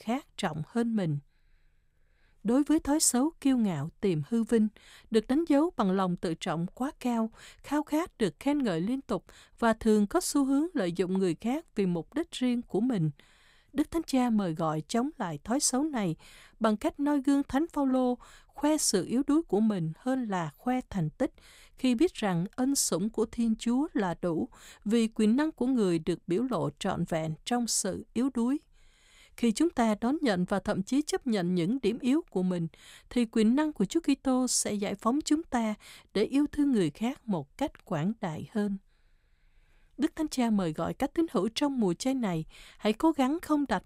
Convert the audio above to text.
khác trọng hơn mình. Đối với thói xấu kiêu ngạo tìm hư vinh, được đánh dấu bằng lòng tự trọng quá cao, khao khát được khen ngợi liên tục và thường có xu hướng lợi dụng người khác vì mục đích riêng của mình, Đức Thánh Cha mời gọi chống lại thói xấu này bằng cách noi gương Thánh Phaolô khoe sự yếu đuối của mình hơn là khoe thành tích khi biết rằng ân sủng của Thiên Chúa là đủ vì quyền năng của người được biểu lộ trọn vẹn trong sự yếu đuối. Khi chúng ta đón nhận và thậm chí chấp nhận những điểm yếu của mình, thì quyền năng của Chúa Kitô sẽ giải phóng chúng ta để yêu thương người khác một cách quảng đại hơn. Đức Thánh Cha mời gọi các tín hữu trong mùa chay này, hãy cố gắng không đặt